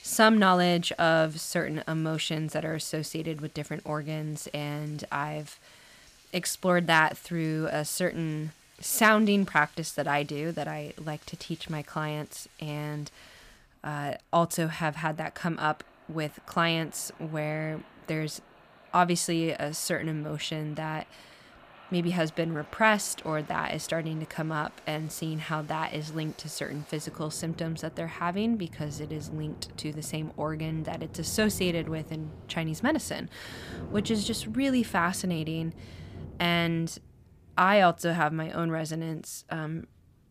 Some knowledge of certain emotions that are associated with different organs, and I've explored that through a certain sounding practice that I do that I like to teach my clients, and uh, also have had that come up with clients where there's obviously a certain emotion that maybe has been repressed or that is starting to come up and seeing how that is linked to certain physical symptoms that they're having because it is linked to the same organ that it's associated with in chinese medicine which is just really fascinating and i also have my own resonance um,